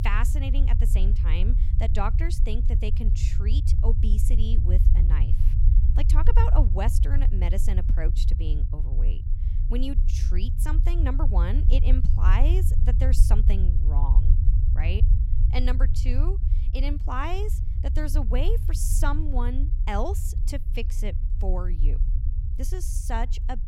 fascinating at the same time that doctors think that they can treat obesity with a knife? Like, talk about a Western medicine approach to being overweight. When you treat something, number one, it implies that there's something wrong, right? And number two, it implies that there's a way for someone else to fix it for you. This is such a